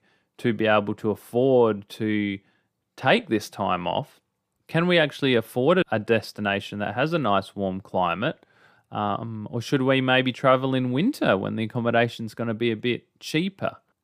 to be able to afford to take this time off? Can we actually afford a destination that has a nice warm climate? Um, or should we maybe travel in winter when the accommodation is going to be a bit cheaper?